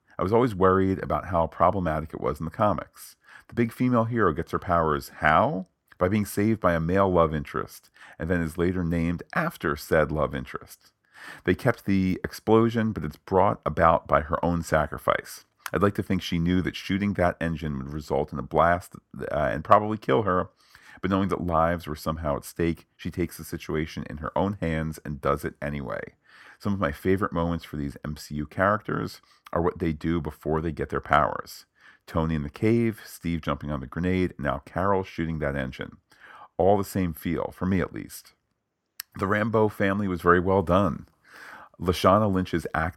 I was always worried about how problematic it was in the comics. The big female hero gets her powers how? By being saved by a male love interest, and then is later named after said love interest. They kept the explosion, but it's brought about by her own sacrifice. I'd like to think she knew that shooting that engine would result in a blast uh, and probably kill her, but knowing that lives were somehow at stake, she takes the situation in her own hands and does it anyway. Some of my favorite moments for these MCU characters are what they do before they get their powers Tony in the cave, Steve jumping on the grenade, and now Carol shooting that engine. All the same feel, for me at least. The Rambo family was very well done. Lashana Lynch's